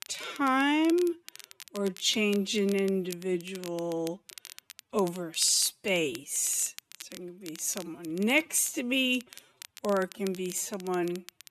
time or change in individual. Over space. So it can be someone next to me, or it can be someone